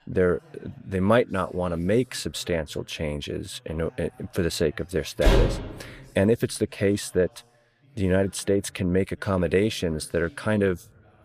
they they might not want to make substantial changes you for the sake of their status. And if it's the case that the United States can make accommodations that are kind of